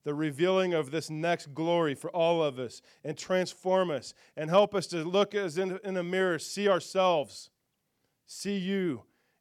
the revealing of this next glory for all of us and transform us and help us to look as in a mirror see ourselves see you